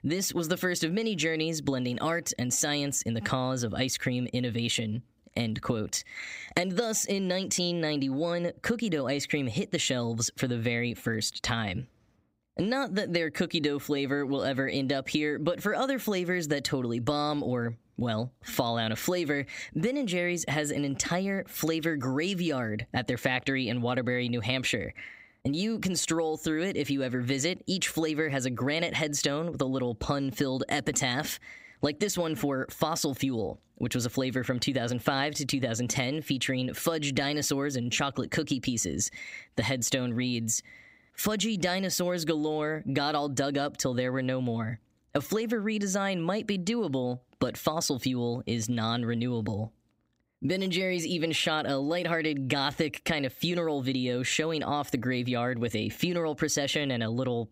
this was the first of many journeys blending art and science in the cause of ice cream innovation and quote and thus in 1991 cookie dough ice cream hit the shelves for the very first time not that their cookie dough flavor will ever end up here but for other flavors that totally bomb or well fall out of flavor Ben & Jerry's has an entire flavor graveyard at their factory in Waterbury, New Hampshire and you can stroll through it if you ever visit each flavor has a granite headstone with a little pun filled epitaph like this one for fossil fuel which was a flavor from 2005 to 2010 featuring fudge dinosaurs and chocolate cookie pieces the headstone reads fudgy dinosaurs galore got all dug up till there were no more a flavor redesign might be doable but fossil fuel is non-renewable ben and jerry's even shot a light-hearted gothic kind of funeral video showing off the graveyard with a funeral procession and a little